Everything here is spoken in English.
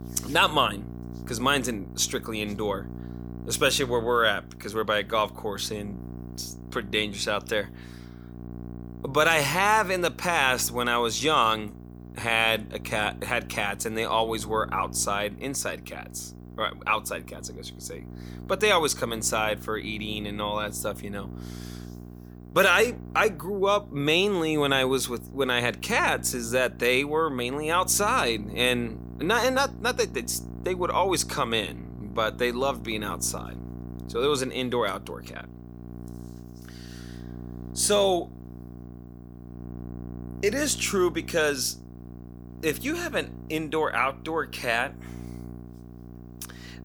not mine because mine's in strictly indoor especially where we're at because we're by a golf course and it's pretty dangerous out there but i have in the past when i was young had a cat had cats and they always were outside inside cats or outside cats i guess you could say but they always come inside for eating and all that stuff you know but I, I grew up mainly when I was with when I had cats is that they were mainly outside. And not and not not that they would always come in, but they loved being outside. So there was an indoor outdoor cat. So it is true because if you have an indoor outdoor cat,